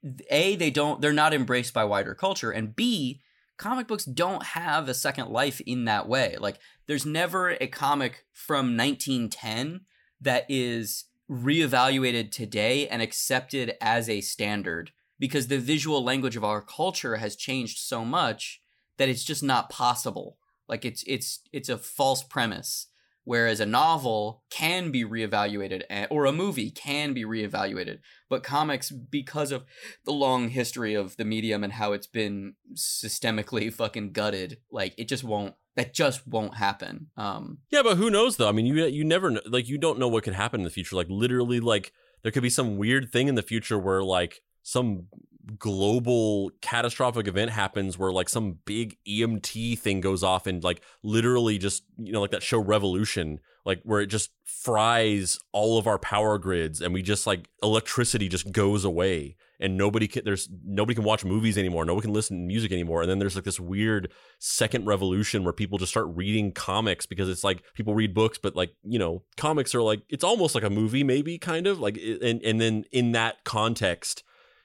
a they don't they're not embraced by wider culture and b comic books don't have a second life in that way, like there's never a comic from nineteen ten that is reevaluated today and accepted as a standard because the visual language of our culture has changed so much that it's just not possible like it's it's it's a false premise whereas a novel can be reevaluated or a movie can be reevaluated but comics because of the long history of the medium and how it's been systemically fucking gutted like it just won't that just won't happen. Um, yeah, but who knows though? I mean, you, you never know, like, you don't know what could happen in the future. Like, literally, like, there could be some weird thing in the future where, like, some global catastrophic event happens where, like, some big EMT thing goes off and, like, literally just, you know, like that show Revolution, like, where it just fries all of our power grids and we just, like, electricity just goes away. And nobody can, there's nobody can watch movies anymore, nobody can listen to music anymore. And then there's like this weird second revolution where people just start reading comics because it's like people read books but like you know comics are like it's almost like a movie maybe kind of like and, and then in that context,